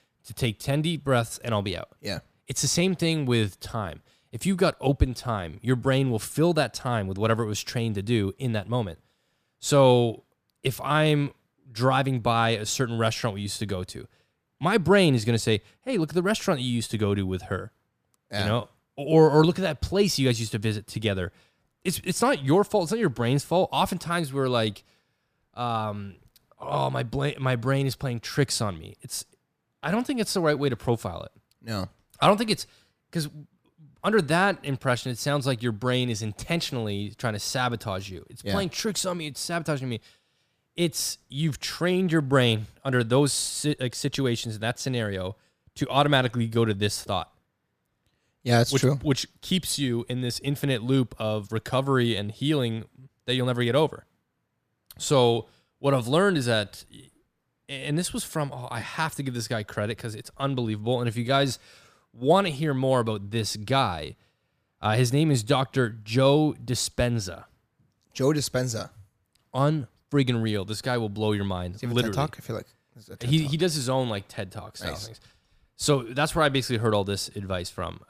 To take ten deep breaths and I'll be out. Yeah, it's the same thing with time. If you've got open time, your brain will fill that time with whatever it was trained to do in that moment. So if I'm driving by a certain restaurant we used to go to, my brain is going to say, "Hey, look at the restaurant you used to go to with her," yeah. you know, or, or look at that place you guys used to visit together." It's it's not your fault. It's not your brain's fault. Oftentimes we're like, um, "Oh, my bla- my brain is playing tricks on me." It's I don't think it's the right way to profile it. No, I don't think it's because under that impression, it sounds like your brain is intentionally trying to sabotage you. It's yeah. playing tricks on me. It's sabotaging me. It's you've trained your brain under those situations in that scenario to automatically go to this thought. Yeah, that's which, true. Which keeps you in this infinite loop of recovery and healing that you'll never get over. So what I've learned is that. And this was from. Oh, I have to give this guy credit because it's unbelievable. And if you guys want to hear more about this guy, uh, his name is Doctor Joe Dispenza. Joe Dispenza. freaking real. This guy will blow your mind. He literally. A TED talk. I feel like he talk. he does his own like TED talks. Nice. So that's where I basically heard all this advice from.